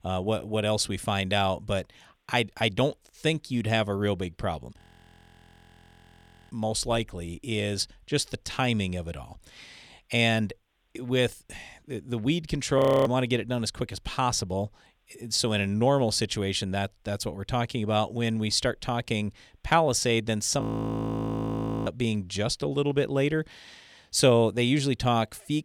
uh, what what else we find out. But I I don't think you'd have a real big problem. most likely is just the timing of it all, and. With the weed control, want to get it done as quick as possible. So, in a normal situation, that, that's what we're talking about. When we start talking Palisade, then sometimes up being just a little bit later. So, they usually talk